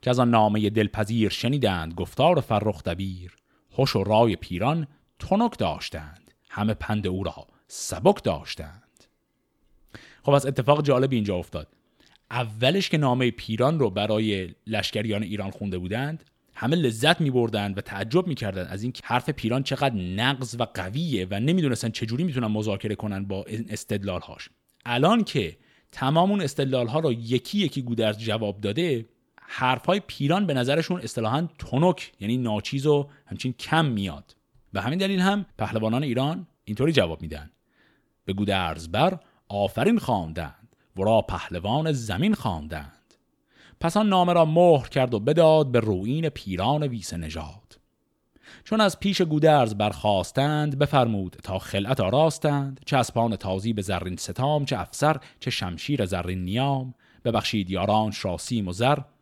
که از آن نامه دلپذیر شنیدند گفتار فرخ دبیر خوش و رای پیران تنک داشتند همه پند او را سبک داشتند خب از اتفاق جالبی اینجا افتاد اولش که نامه پیران رو برای لشکریان ایران خونده بودند همه لذت می بردن و تعجب میکردند از این حرف پیران چقدر نقض و قویه و نمی چجوری می مذاکره کنن با استدلال هاش الان که تمام اون استدلال ها رو یکی یکی گودر جواب داده حرف های پیران به نظرشون استلاحاً تنک یعنی ناچیز و همچین کم میاد به همین دلیل هم پهلوانان ایران اینطوری جواب میدن به گودرز بر آفرین خواندند و را پهلوان زمین خواندند پس آن نامه را مهر کرد و بداد به روین پیران ویسه نژاد. چون از پیش گودرز برخواستند بفرمود تا خلعت آراستند چه از پان تازی به زرین ستام چه افسر چه شمشیر زرین نیام ببخشید یاران و زر